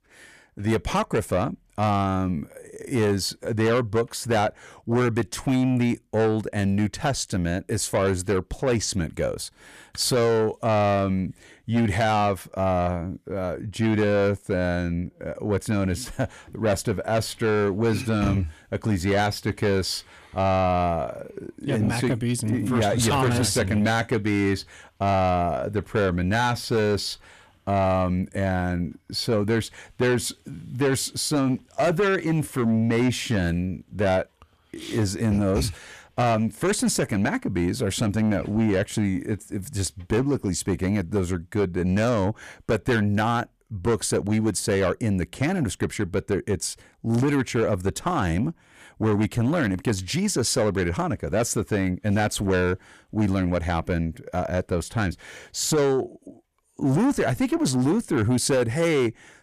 The Apocrypha. Um, is they are books that were between the Old and New Testament as far as their placement goes. So, um, you'd have uh, uh, Judith and what's known as the rest of Esther, Wisdom, Ecclesiasticus, uh, yeah, and so, Maccabees, and first yeah, yeah First and Second Maccabees, mm-hmm. Maccabees uh, the Prayer, of Manassas, um, and so there's, there's, there's some other information that is in those, um, first and second Maccabees are something that we actually, it's, it's just biblically speaking, it, those are good to know, but they're not books that we would say are in the canon of scripture, but it's literature of the time where we can learn it because Jesus celebrated Hanukkah. That's the thing. And that's where we learn what happened uh, at those times. So, luther i think it was luther who said hey